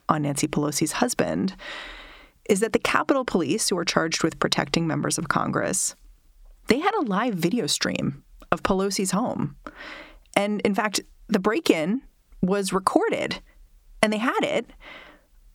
on Nancy Pelosi's husband. Is that the Capitol Police, who are charged with protecting members of Congress, they had a live video stream of Pelosi's home. And in fact, the break in was recorded and they had it,